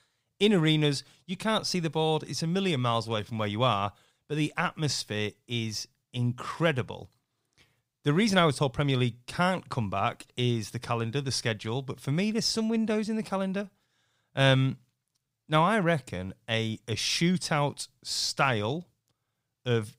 in arenas. You can't see the board, it's a million miles away from where you are, but the atmosphere is incredible. The reason I was told Premier League can't come back is the calendar, the schedule. But for me, there's some windows in the calendar. Um now, I reckon a, a shootout style of